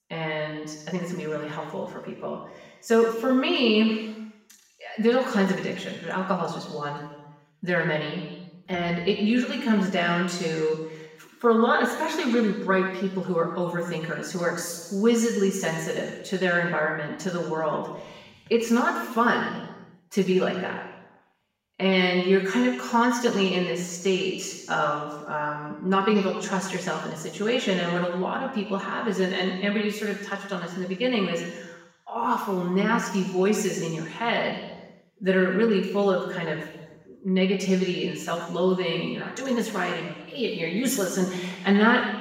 And I think it's going to be really helpful for people. So, for me, there's all kinds of addictions, but alcohol is just one. There are many. And it usually comes down to, for a lot, especially really bright people who are overthinkers, who are exquisitely sensitive to their environment, to the world, it's not fun. To be like that, and you're kind of constantly in this state of um, not being able to trust yourself in a situation. And what a lot of people have is, and, and Amber, you sort of touched on this in the beginning, this awful, nasty voices in your head that are really full of kind of negativity and self-loathing. And you're not doing this right, and you're an idiot, and you're useless. And and that